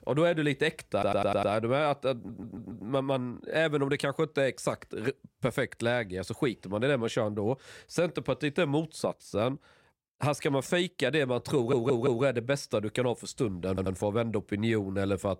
och då är du lite äkta. Man, även om det kanske inte är exakt perfekt läge så skiter man i det, det man kör ändå. Centerpartiet är motsatsen. Här ska man fejka det man tror är det bästa du kan ha för stunden för att vända opinion eller för